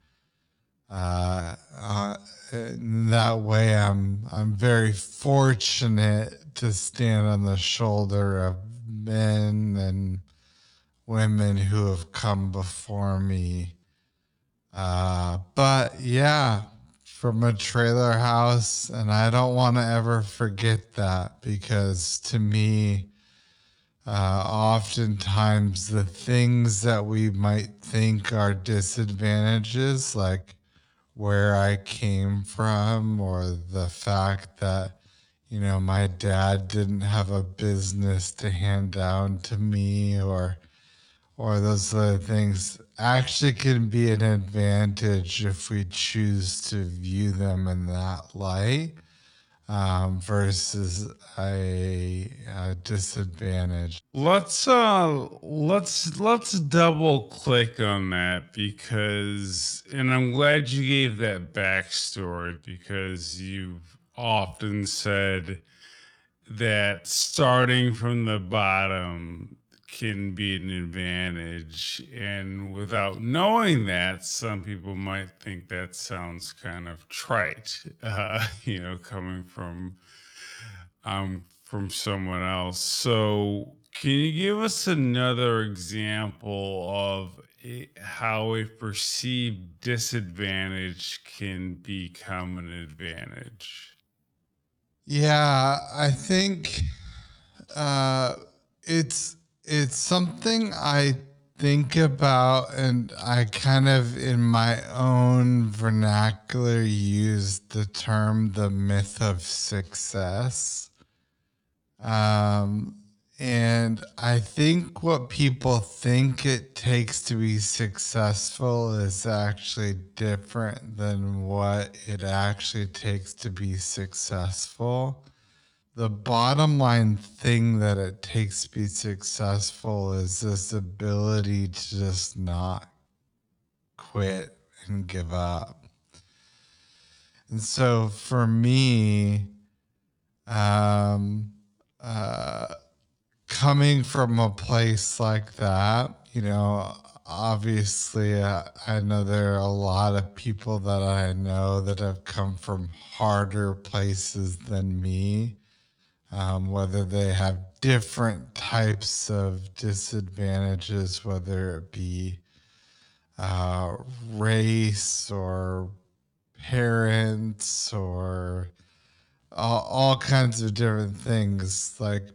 uh in uh, that way I'm I'm very fortunate to stand on the shoulder of men and women who have come before me uh, but yeah from a trailer house and I don't want to ever forget that because to me uh, oftentimes the things that we might think are disadvantages like where I came from or the fact that you know my dad didn't have a business to hand down to me or or those other things actually can be an advantage if we choose to view them in that light um, versus a, a disadvantage let's uh let's let's double click on that because and i'm glad you gave that backstory because you've often said that starting from the bottom can be an advantage and without knowing that some people might think that sounds kind of trite uh, you know coming from um from someone else so can you give us another example of how a perceived disadvantage can become an advantage yeah i think uh it's, it's something i think about and i kind of in my own vernacular use the term the myth of success um, and i think what people think it takes to be successful is actually different than what it actually takes to be successful the bottom line thing that it takes to be successful is this ability to just not quit and give up and so for me um, uh, coming from a place like that you know obviously I, I know there are a lot of people that i know that have come from harder places than me um, whether they have different types of disadvantages, whether it be uh, race or parents or all kinds of different things, like